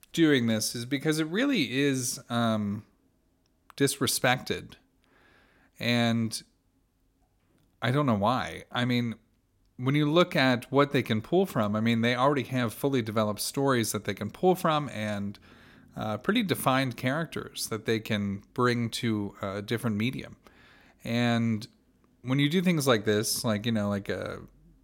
doing this is because it really is um, disrespected, and I don't know why. I mean, when you look at what they can pull from, I mean, they already have fully developed stories that they can pull from and uh, pretty defined characters that they can bring to a different medium and. When you do things like this, like, you know, like a